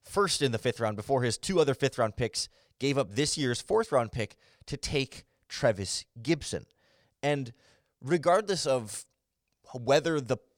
first in the fifth round before his two other fifth round picks, gave up this year's fourth round pick to take Travis Gibson. And regardless of whether the